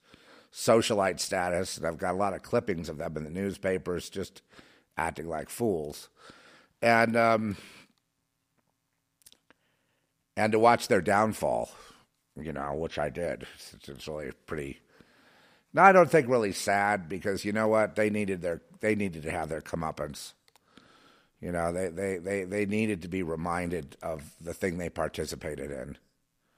socialite status, and I've got a lot of clippings of them in the newspapers. Just acting like fools. And um, and to watch their downfall, you know, which I did. It's, it's really pretty No, I don't think really sad because you know what? They needed their they needed to have their comeuppance. You know, they, they they they needed to be reminded of the thing they participated in.